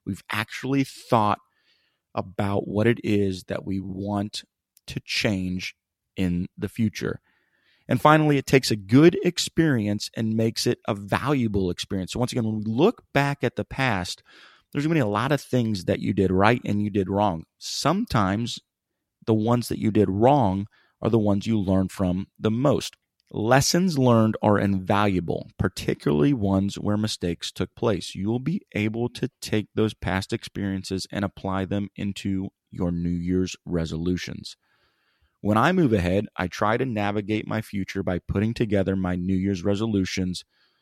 we've actually thought about what it is that we want to change in the future. And finally, it takes a good experience and makes it a valuable experience. So, once again, when we look back at the past, there's going to be a lot of things that you did right and you did wrong. Sometimes the ones that you did wrong are the ones you learn from the most. Lessons learned are invaluable, particularly ones where mistakes took place. You'll be able to take those past experiences and apply them into your New Year's resolutions. When I move ahead, I try to navigate my future by putting together my New Year's resolutions.